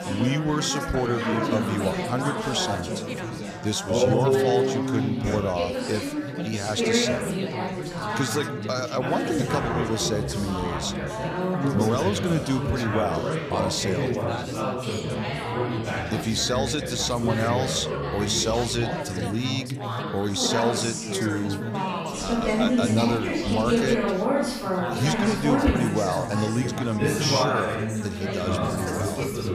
we were supportive of you a hundred percent. This was your fault. You couldn't pull it off. If he has to sell it. Because, like, uh, one thing a couple of people have said to me is Morello's going to do pretty well on a sale here. If he sells it to someone else, or he sells it to the league, or he sells it to uh, another market, he's going to do pretty well. And the league's going to make sure that he does pretty well